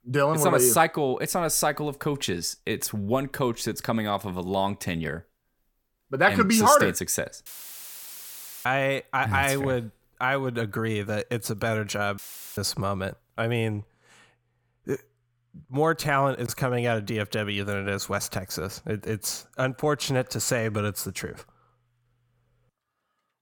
dylan it's on a are cycle you? it's on a cycle of coaches it's one coach that's coming off of a long tenure but that and could be harder success I, I, I, would, I would agree that it's a better job this moment i mean it, more talent is coming out of dfw than it is west texas it, it's unfortunate to say but it's the truth